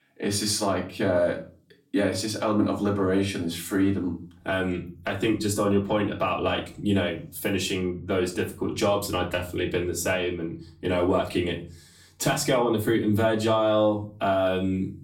it's just like uh yeah, it's this element of liberation, this freedom. Um, I think just on your point about like you know finishing those difficult jobs, and i would definitely been the same. And you know, working at Tesco on the Fruit and Veg aisle, um,